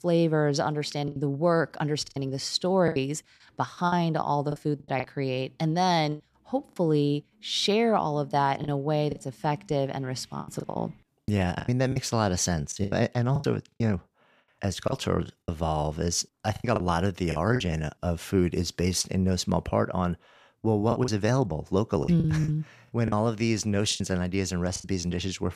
understanding the work understanding the stories behind all the food that i create and then hopefully share all of that in a way that's effective and responsible yeah i mean that makes a lot of sense you know and also you know as cultures evolve is i think a lot of the origin of food is based in no small part on well, what was available locally mm-hmm. when all of these notions and ideas and recipes and dishes were